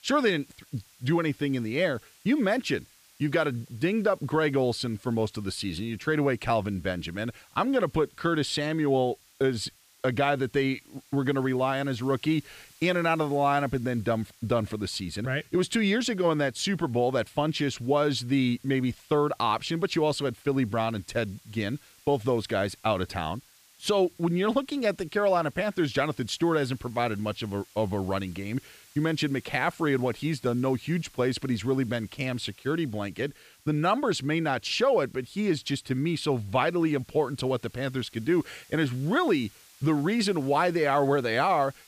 sure they didn't th- do anything in the air you mentioned you've got a dinged up Greg Olson for most of the season you trade away Calvin Benjamin I'm gonna put Curtis Samuel as a guy that they were going to rely on as a rookie in and out of the lineup and then done for the season right it was two years ago in that super bowl that Funchess was the maybe third option but you also had philly brown and ted ginn both those guys out of town so when you're looking at the Carolina Panthers, Jonathan Stewart hasn't provided much of a, of a running game. You mentioned McCaffrey and what he's done. No huge plays, but he's really been Cam's security blanket. The numbers may not show it, but he is just, to me, so vitally important to what the Panthers could do and is really the reason why they are where they are